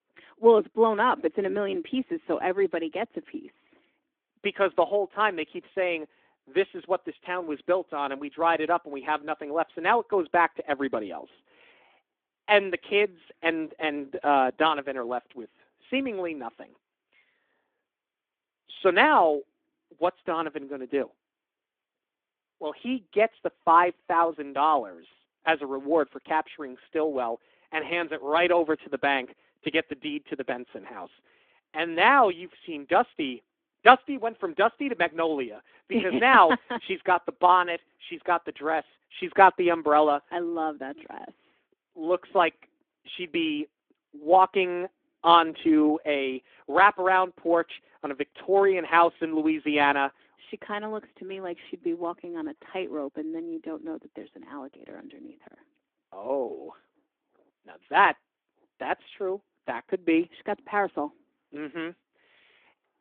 Well, it's blown up. It's in a million pieces, so everybody gets a piece. Because the whole time they keep saying, "This is what this town was built on, and we dried it up, and we have nothing left." So now it goes back to everybody else, and the kids and and uh, Donovan are left with seemingly nothing. So now, what's Donovan going to do? Well, he gets the $5,000 as a reward for capturing Stillwell and hands it right over to the bank to get the deed to the Benson house. And now you've seen Dusty. Dusty went from Dusty to Magnolia because now she's got the bonnet, she's got the dress, she's got the umbrella. I love that dress. Looks like she'd be walking. Onto a wraparound porch on a Victorian house in Louisiana. She kind of looks to me like she'd be walking on a tightrope, and then you don't know that there's an alligator underneath her. Oh. Now that that's true. That could be. She's got the parasol. Mm-hmm.